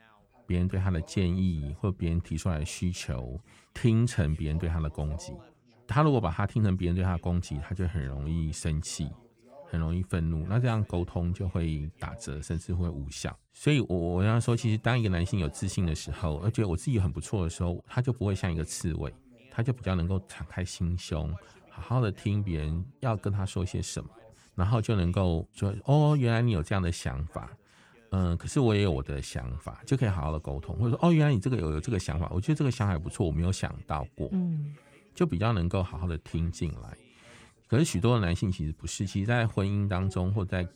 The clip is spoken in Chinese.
、别人对他的建议或别人提出来的需求听成别人对他的攻击。他如果把他听成别人对他的攻击，他就很容易生气，很容易愤怒。那这样沟通就会打折，甚至会无效。所以我，我我要说，其实当一个男性有自信的时候，而得我自己很不错的时候，他就不会像一个刺猬，他就比较能够敞开心胸，好好的听别人要跟他说些什么。然后就能够说哦，原来你有这样的想法，嗯、呃，可是我也有我的想法，就可以好好的沟通，或者说哦，原来你这个有有这个想法，我觉得这个想法还不错，我没有想到过，嗯，就比较能够好好的听进来。可是许多的男性其实不是，其实，在婚姻当中或在